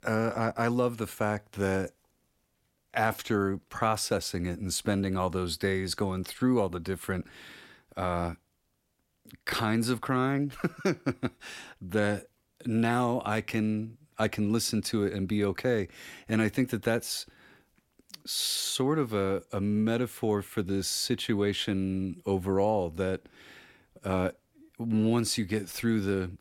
uh, I I love the fact that. After processing it and spending all those days going through all the different uh, kinds of crying that now I can I can listen to it and be okay. And I think that that's sort of a, a metaphor for this situation overall that uh, once you get through the,